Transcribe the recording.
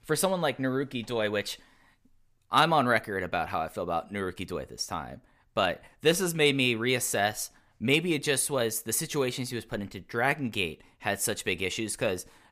for someone like naruki doi which i'm on record about how i feel about naruki doi this time but this has made me reassess Maybe it just was the situations he was put into Dragon Gate had such big issues because